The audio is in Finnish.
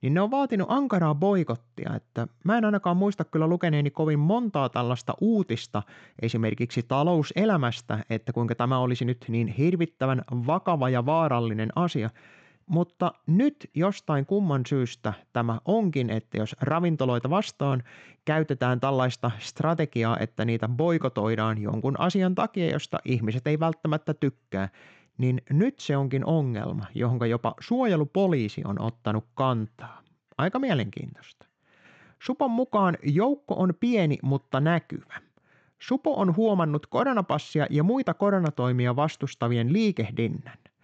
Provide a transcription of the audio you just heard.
niin ne on vaatinut ankaraa boikottia. Että mä en ainakaan muista kyllä lukeneeni kovin montaa tällaista uutista, esimerkiksi talouselämästä, että kuinka tämä olisi nyt niin hirvittävän vakava ja vaarallinen asia mutta nyt jostain kumman syystä tämä onkin, että jos ravintoloita vastaan käytetään tällaista strategiaa, että niitä boikotoidaan jonkun asian takia, josta ihmiset ei välttämättä tykkää, niin nyt se onkin ongelma, johon jopa suojelupoliisi on ottanut kantaa. Aika mielenkiintoista. Supon mukaan joukko on pieni, mutta näkyvä. Supo on huomannut koronapassia ja muita koronatoimia vastustavien liikehdinnän.